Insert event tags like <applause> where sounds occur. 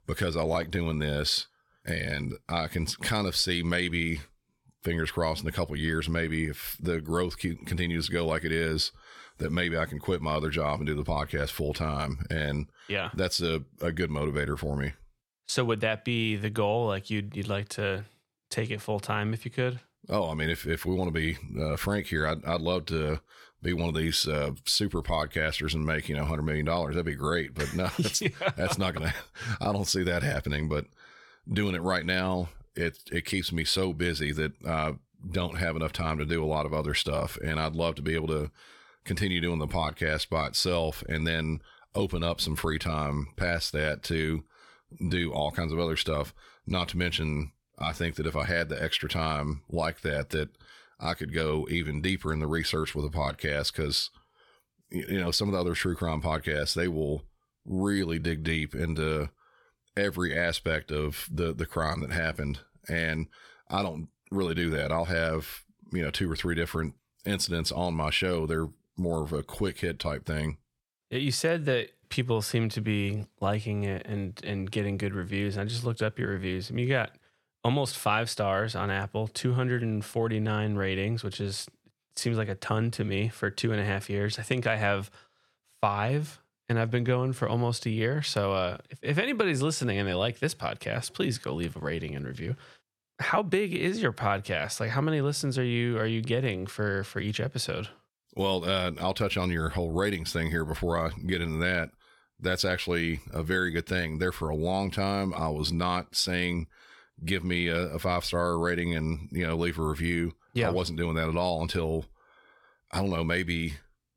because I like doing this and I can kind of see maybe, Fingers crossed! In a couple of years, maybe if the growth keep, continues to go like it is, that maybe I can quit my other job and do the podcast full time. And yeah, that's a, a good motivator for me. So, would that be the goal? Like you'd you'd like to take it full time if you could? Oh, I mean, if, if we want to be uh, frank here, I'd, I'd love to be one of these uh, super podcasters and make you know a hundred million dollars. That'd be great. But no, <laughs> yeah. that's that's not going to. I don't see that happening. But doing it right now. It, it keeps me so busy that I don't have enough time to do a lot of other stuff. And I'd love to be able to continue doing the podcast by itself and then open up some free time past that to do all kinds of other stuff. Not to mention, I think that if I had the extra time like that, that I could go even deeper in the research with a podcast. Cause you know, some of the other true crime podcasts, they will really dig deep into every aspect of the, the crime that happened and i don't really do that i'll have you know two or three different incidents on my show they're more of a quick hit type thing you said that people seem to be liking it and and getting good reviews and i just looked up your reviews i mean, you got almost five stars on apple 249 ratings which is seems like a ton to me for two and a half years i think i have five and I've been going for almost a year. So, uh, if, if anybody's listening and they like this podcast, please go leave a rating and review. How big is your podcast? Like, how many listens are you are you getting for for each episode? Well, uh, I'll touch on your whole ratings thing here before I get into that. That's actually a very good thing. There for a long time, I was not saying, "Give me a, a five star rating and you know leave a review." Yeah. I wasn't doing that at all until I don't know maybe